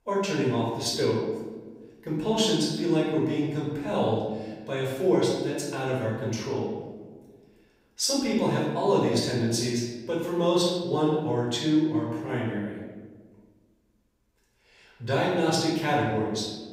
or turning off the stove. Compulsions feel like we're being compelled by a force that's out of our control. Some people have all of these tendencies, but for most, one or two are primary. Diagnostic categories